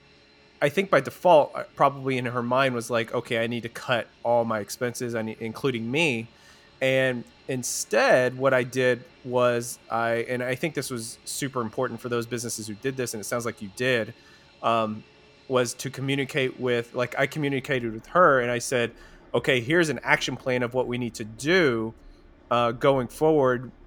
i think by default probably in her mind was like okay i need to cut all my expenses including me and instead what i did was i and i think this was super important for those businesses who did this and it sounds like you did um, was to communicate with like i communicated with her and i said okay here's an action plan of what we need to do uh, going forward